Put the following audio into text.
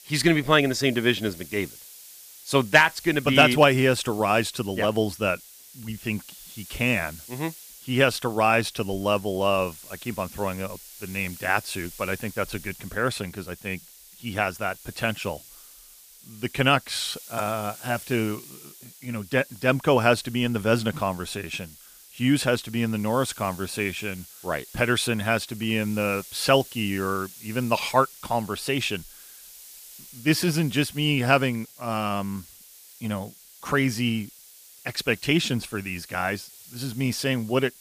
he's going to be playing in the same division as McDavid. So that's going to. be... But that's why he has to rise to the yep. levels that we think he can. Mm-hmm. He has to rise to the level of. I keep on throwing out the name Datsuk, but I think that's a good comparison because I think he has that potential. The Canucks uh, have to, you know, De- Demko has to be in the Vesna conversation. Hughes has to be in the Norris conversation. Right. Pedersen has to be in the Selkie or even the Hart conversation. This isn't just me having, um, you know, crazy expectations for these guys. This is me saying what it